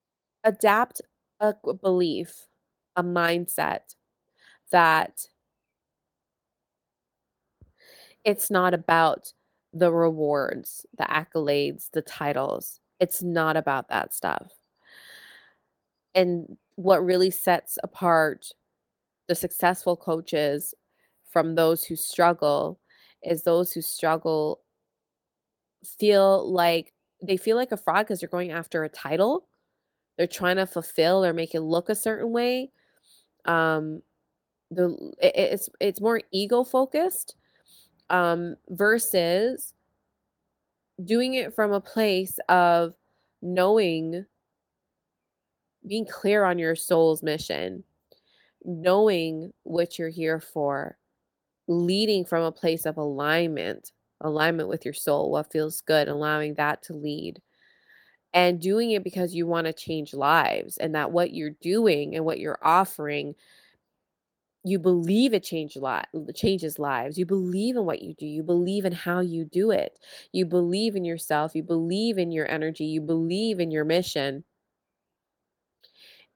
adapt a belief. A mindset that it's not about the rewards, the accolades, the titles. It's not about that stuff. And what really sets apart the successful coaches from those who struggle is those who struggle feel like they feel like a fraud because they're going after a title, they're trying to fulfill or make it look a certain way um the it's it's more ego focused um versus doing it from a place of knowing being clear on your soul's mission knowing what you're here for leading from a place of alignment alignment with your soul what feels good allowing that to lead and doing it because you want to change lives and that what you're doing and what you're offering, you believe it changed li- changes lives. You believe in what you do, you believe in how you do it, you believe in yourself, you believe in your energy, you believe in your mission.